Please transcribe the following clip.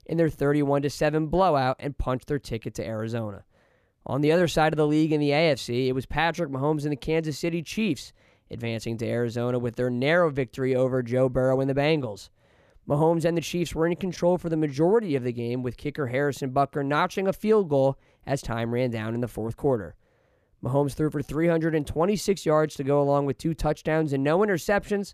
In their 31 7 blowout and punched their ticket to Arizona. On the other side of the league in the AFC, it was Patrick Mahomes and the Kansas City Chiefs advancing to Arizona with their narrow victory over Joe Burrow and the Bengals. Mahomes and the Chiefs were in control for the majority of the game with kicker Harrison Bucker notching a field goal as time ran down in the fourth quarter. Mahomes threw for 326 yards to go along with two touchdowns and no interceptions.